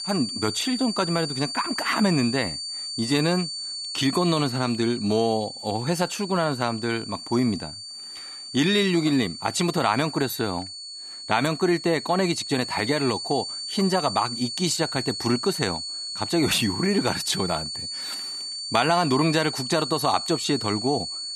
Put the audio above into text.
한 며칠 전까지만 해도 그냥 깜깜했는데, 이제는 길 건너는 사람들, 뭐, 어, 회사 출근하는 사람들 막 보입니다. 1161님, 아침부터 라면 끓였어요. 라면 끓일 때 꺼내기 직전에 달걀을 넣고 흰자가 막 익기 시작할 때 불을 끄세요. 갑자기 왜 요리를 가르쳐 나한테 말랑한 노른자를 국자로 떠서 앞접시에 덜고